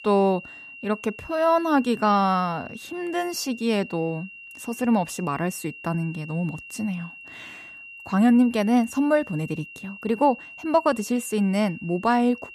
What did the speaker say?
이렇게 표현하기가 힘든 시기에도 서스름 없이 말할 수 있다는 게 너무 멋지네요. 광현님께는 선물 보내드릴게요. 그리고 햄버거 드실 수 있는 모바일